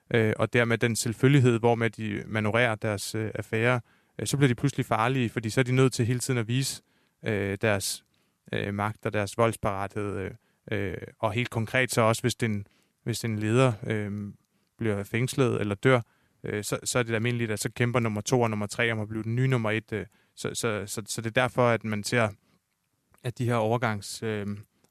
og dermed den selvfølgelighed, hvor med de manøvrerer deres affærer, så bliver de pludselig farlige, fordi så er de nødt til hele tiden at vise deres magt og deres voldsparrethed. Øh, og helt konkret så også, hvis den, hvis den leder øh, bliver fængslet eller dør, øh, så, så er det almindeligt, at så kæmper nummer to og nummer tre om at blive den nye nummer et. Øh, så, så, så, så det er derfor, at man ser, at de her